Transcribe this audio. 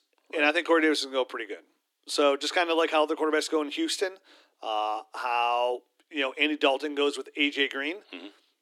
right. and i think corey davis is going to go pretty good so just kind of like how the quarterbacks go in houston uh, how you know andy dalton goes with aj green mm-hmm.